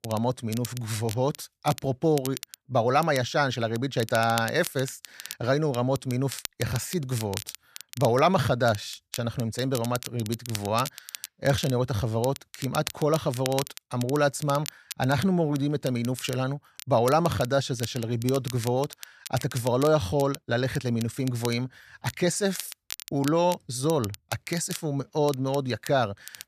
רמות מינוף גבוהות, אפרופו בעולם הישן של הריבית שהייתה אפס, ראינו רמות מינוף יחסית גבוהות. בעולם החדש, שאנחנו נמצאים ברמת ריבית גבוהה, איך שאני רואה את החברות, כמעט כל החברות אמרו לעצמם, אנחנו מורידים את המינוף שלנו, בעולם החדש הזה של ריביות גבוהות, אתה כבר לא יכול ללכת למינופים גבוהים. הכסף הוא לא זול, הכסף הוא מאוד מאוד יקר,